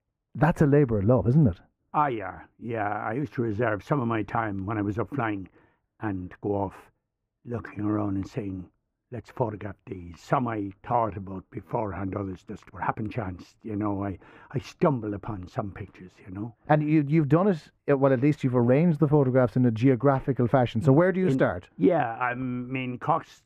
That's a labour of love, isn't it? Ah, uh, yeah, yeah. I used to reserve some of my time when I was up flying, and go off, looking around and saying, "Let's photograph these." Some I thought about beforehand; others just were happen chance. You know, I I stumble upon some pictures. You know, and you you've done it well. At least you've arranged the photographs in a geographical fashion. So where do you in, start? Yeah, I mean, Cox